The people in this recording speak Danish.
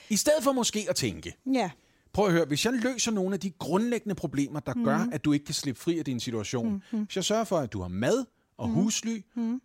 I stedet for måske at tænke... Ja. Prøv at høre, hvis jeg løser nogle af de grundlæggende problemer, der mm-hmm. gør, at du ikke kan slippe fri af din situation. Mm-hmm. Hvis jeg sørger for, at du har mad og mm-hmm. husly,